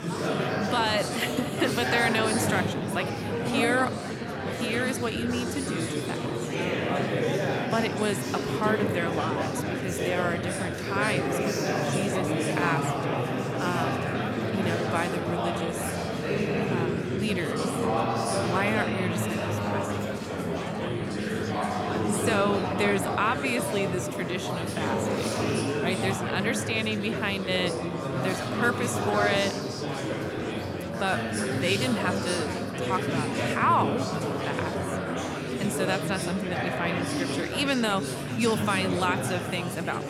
but but there are no instructions like here here is what you need to do to fast but it was a part of their lives because there are different times when, like, Jesus is asked, um, you know, by the religious uh, leaders, why aren't your disciples fasting? So there's obviously this tradition of fasting, right? There's an understanding behind it, there's a purpose for it, but they didn't have to talk about how to fast. And so that's not something that we find in Scripture. Even though you'll find lots of things about